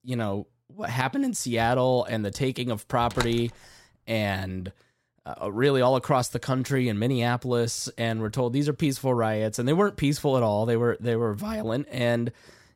you know what happened in Seattle and the taking of property and uh, really all across the country in Minneapolis and were told these are peaceful riots and they weren't peaceful at all they were they were violent and